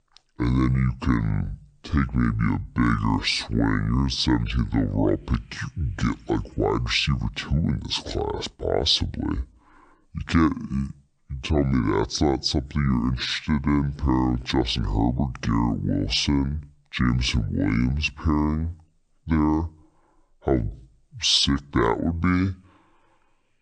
and then you can take maybe a bigger swing. You're the 17th overall pick. You can get like wide receiver two in this class, possibly. You can't. You tell me that's not something you're interested in pairing with Justin Herbert, Garrett Wilson, Jameson Williams pairing there. How sick that would be,